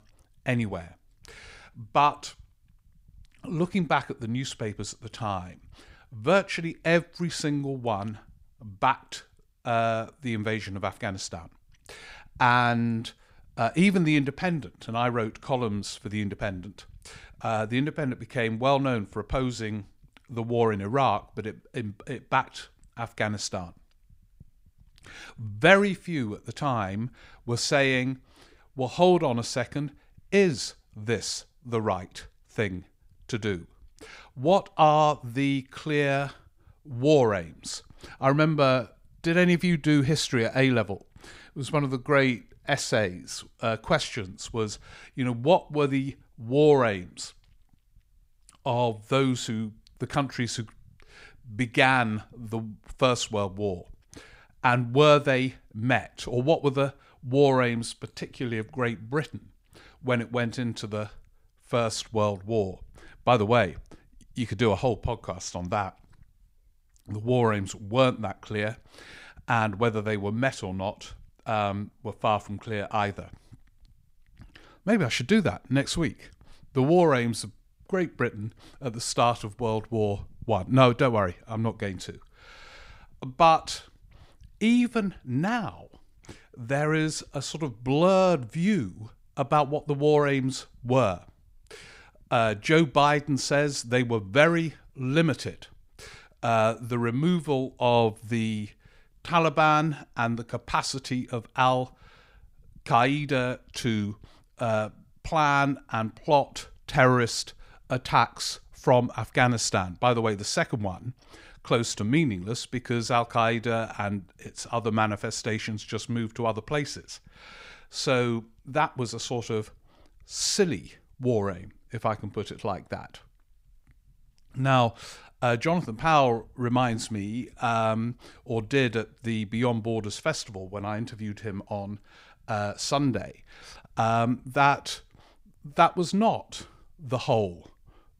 anywhere. But Looking back at the newspapers at the time, virtually every single one backed uh, the invasion of Afghanistan. And uh, even The Independent, and I wrote columns for The Independent, uh, The Independent became well known for opposing the war in Iraq, but it, it, it backed Afghanistan. Very few at the time were saying, well, hold on a second, is this the right thing? to do. what are the clear war aims? i remember, did any of you do history at a level? it was one of the great essays, uh, questions, was, you know, what were the war aims of those who, the countries who began the first world war? and were they met? or what were the war aims, particularly of great britain, when it went into the first world war? By the way, you could do a whole podcast on that. The war aims weren't that clear, and whether they were met or not um, were far from clear either. Maybe I should do that next week. The war aims of Great Britain at the start of World War I. No, don't worry, I'm not going to. But even now, there is a sort of blurred view about what the war aims were. Uh, Joe Biden says they were very limited. Uh, the removal of the Taliban and the capacity of Al Qaeda to uh, plan and plot terrorist attacks from Afghanistan. By the way, the second one, close to meaningless because Al Qaeda and its other manifestations just moved to other places. So that was a sort of silly war aim. If I can put it like that. Now, uh, Jonathan Powell reminds me, um, or did at the Beyond Borders Festival when I interviewed him on uh, Sunday, um, that that was not the whole